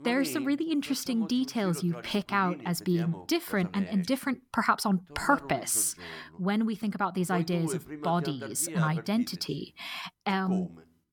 there's some really interesting details you pick out as being different and, and different perhaps on purpose when we think about these ideas of bodies and identity um,